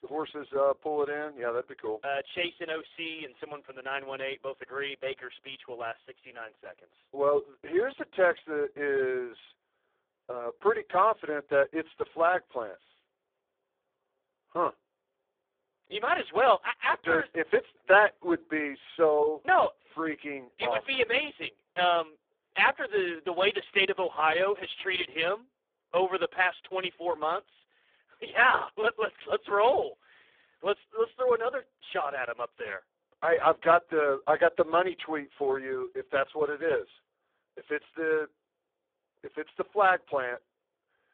horses uh, pull it in. Yeah, that'd be cool. Uh, Chase and OC and someone from the nine one eight both agree Baker's speech will last sixty nine seconds. Well, here's the text that is uh, pretty confident that it's the flag plant, huh? You might as well after Dude, if it's that would be so no freaking it would awesome. be amazing. Um, after the the way the state of Ohio has treated him over the past twenty four months, yeah, let us let's, let's roll, let's let's throw another shot at him up there. I I've got the I got the money tweet for you if that's what it is. If it's the if it's the flag plant,